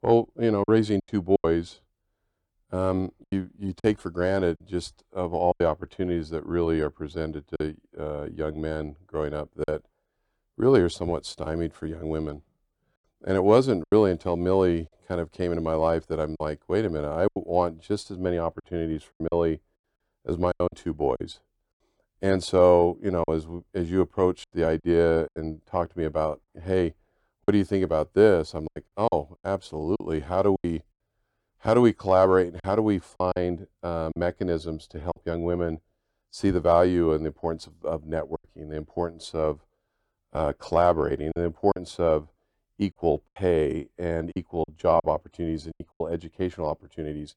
Well, you know, raising two boys, um, you you take for granted just of all the opportunities that really are presented to uh, young men growing up that really are somewhat stymied for young women and it wasn't really until millie kind of came into my life that i'm like wait a minute i want just as many opportunities for millie as my own two boys and so you know as as you approached the idea and talked to me about hey what do you think about this i'm like oh absolutely how do we how do we collaborate and how do we find uh, mechanisms to help young women see the value and the importance of, of networking the importance of uh, collaborating, and the importance of equal pay and equal job opportunities and equal educational opportunities,